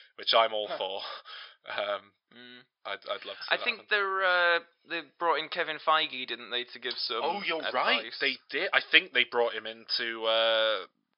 which i'm all huh. for um, mm. I'd, I'd love to see i that think they're, uh, they brought in kevin feige didn't they to give some oh you're advice. right they did i think they brought him in to uh,